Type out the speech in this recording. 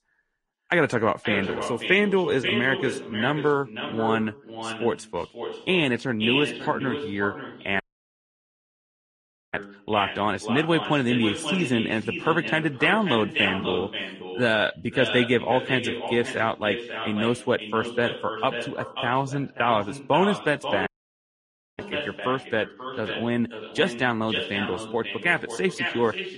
I got to talk about FanDuel. So FanDuel is America's number one. Sportsbook, and it's our newest partner here at Locked On. It's midway point of the NBA season, and it's the perfect time to download Fanduel uh, because they give all kinds of gifts out, like a no sweat first bet for up to a thousand dollars. It's bonus bets back if your first bet doesn't win. Just download the Fanduel Sportsbook app. It's safe, secure,